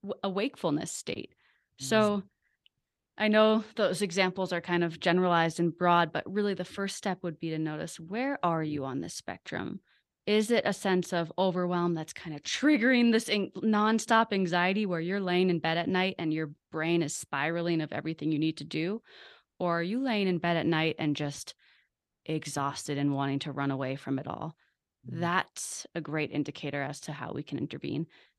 a wakefulness state. Mm-hmm. So, I know those examples are kind of generalized and broad, but really the first step would be to notice where are you on this spectrum? Is it a sense of overwhelm that's kind of triggering this in- nonstop anxiety where you're laying in bed at night and your brain is spiraling of everything you need to do? Or are you laying in bed at night and just exhausted and wanting to run away from it all? Mm-hmm. That's a great indicator as to how we can intervene.